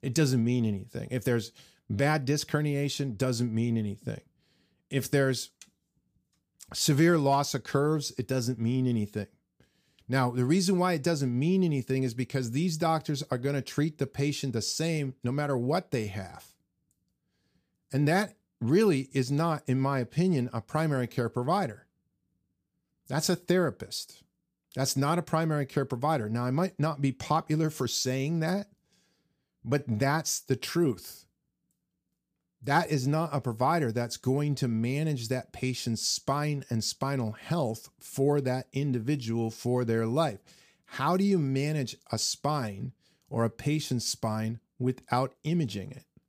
it doesn't mean anything if there's bad disc herniation doesn't mean anything If there's severe loss of curves, it doesn't mean anything. Now, the reason why it doesn't mean anything is because these doctors are going to treat the patient the same no matter what they have. And that really is not, in my opinion, a primary care provider. That's a therapist. That's not a primary care provider. Now, I might not be popular for saying that, but that's the truth. That is not a provider that's going to manage that patient's spine and spinal health for that individual for their life. How do you manage a spine or a patient's spine without imaging it?